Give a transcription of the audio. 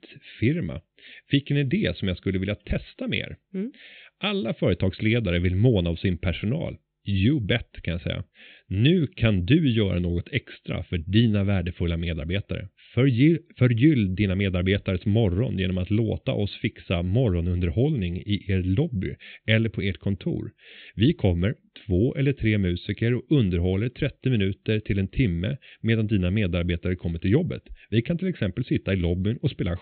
Fick en idé som jag skulle vilja testa mer. Mm. Alla företagsledare vill måna av sin personal. You bet kan jag säga. Nu kan du göra något extra för dina värdefulla medarbetare. Förgyll dina medarbetares morgon genom att låta oss fixa morgonunderhållning i er lobby eller på ert kontor. Vi kommer, två eller tre musiker och underhåller 30 minuter till en timme medan dina medarbetare kommer till jobbet. Vi kan till exempel sitta i lobbyn och spela